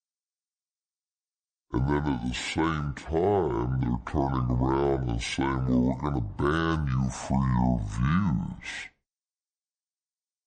And then at the same time, they're turning around and saying, Well, we're going to ban you for your views.